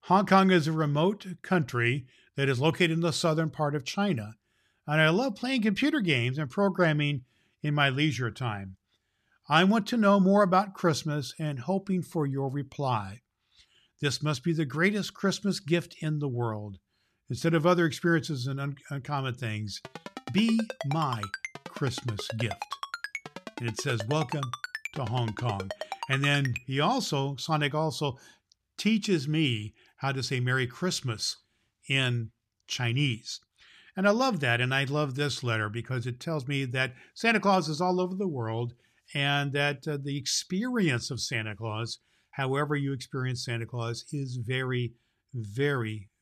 Hong Kong is a remote country that is located in the southern part of China. And I love playing computer games and programming. In my leisure time, I want to know more about Christmas and hoping for your reply. This must be the greatest Christmas gift in the world. Instead of other experiences and un- uncommon things, be my Christmas gift. And it says, Welcome to Hong Kong. And then he also, Sonic also, teaches me how to say Merry Christmas in Chinese. And I love that. And I love this letter because it tells me that Santa Claus is all over the world and that uh, the experience of Santa Claus, however you experience Santa Claus, is very, very,